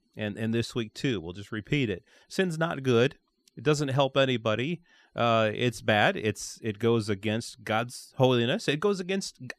and, and this week too, we'll just repeat it. Sin's not good. It doesn't help anybody. Uh, it's bad. It's It goes against God's holiness. It goes against